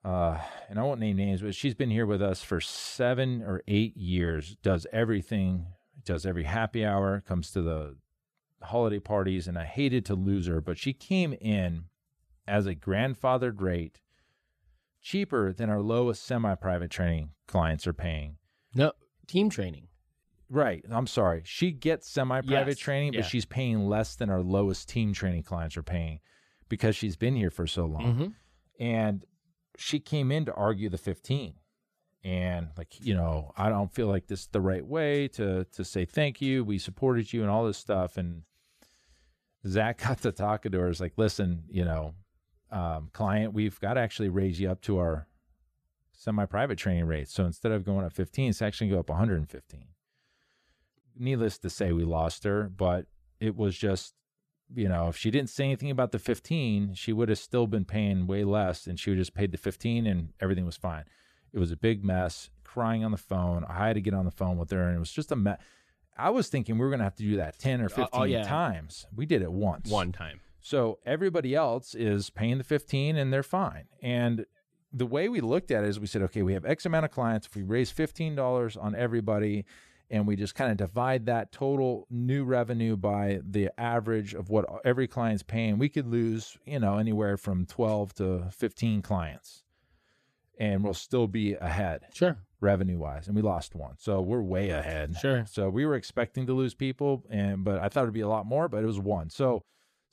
uh, and I won't name names, but she's been here with us for seven or eight years, does everything, does every happy hour, comes to the holiday parties. And I hated to lose her, but she came in as a grandfathered rate, cheaper than our lowest semi private training clients are paying. No, team training. Right. I'm sorry. She gets semi private yes. training, but yeah. she's paying less than our lowest team training clients are paying because she's been here for so long. Mm-hmm. And she came in to argue the 15 and like, you know, I don't feel like this is the right way to, to say, thank you. We supported you and all this stuff. And Zach got the talk to her. Was like, listen, you know, um, client, we've got to actually raise you up to our semi-private training rate. So instead of going up 15, it's actually go up 115. Needless to say, we lost her, but it was just you know, if she didn't say anything about the fifteen, she would have still been paying way less, and she would have just paid the fifteen, and everything was fine. It was a big mess, crying on the phone. I had to get on the phone with her, and it was just a mess. I was thinking we were going to have to do that ten or fifteen uh, oh, yeah. times. We did it once, one time. So everybody else is paying the fifteen, and they're fine. And the way we looked at it is, we said, okay, we have X amount of clients. If we raise fifteen dollars on everybody. And we just kind of divide that total new revenue by the average of what every client's paying. We could lose, you know, anywhere from twelve to fifteen clients, and we'll still be ahead, sure, revenue wise. And we lost one, so we're way ahead, sure. So we were expecting to lose people, and but I thought it'd be a lot more, but it was one. So